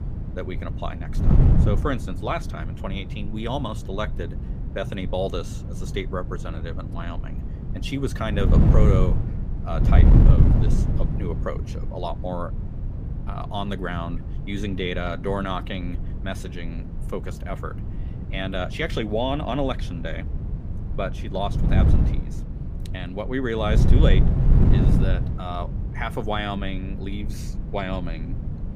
that we can apply next time. So, for instance, last time in twenty eighteen, we almost elected Bethany Baldus as a state representative in Wyoming, and she was kind of a proto-type uh, of this new approach of a lot more uh, on the ground, using data, door knocking, messaging-focused effort. And uh, she actually won on election day, but she lost with absentee.s and what we realized too late is that uh, half of wyoming leaves wyoming